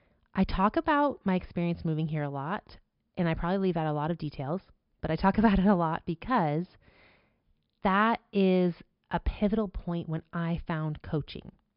I talk about my experience moving here a lot and I probably leave out a lot of details, but I talk about it a lot because that is. A pivotal point when I found coaching.